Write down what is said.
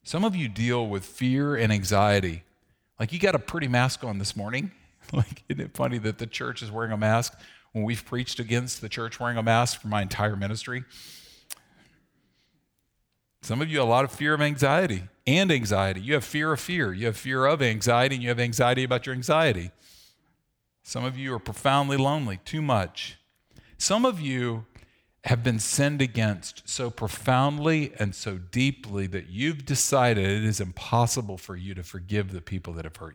Some of you deal with fear and anxiety. Like, you got a pretty mask on this morning. like, isn't it funny that the church is wearing a mask? When we've preached against the church wearing a mask for my entire ministry. Some of you have a lot of fear of anxiety and anxiety. You have fear of fear. You have fear of anxiety and you have anxiety about your anxiety. Some of you are profoundly lonely, too much. Some of you have been sinned against so profoundly and so deeply that you've decided it is impossible for you to forgive the people that have